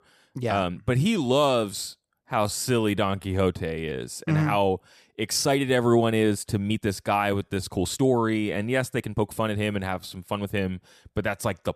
Yeah, but he loves how silly Don Quixote is and mm-hmm. how excited everyone is to meet this guy with this cool story and yes they can poke fun at him and have some fun with him but that's like the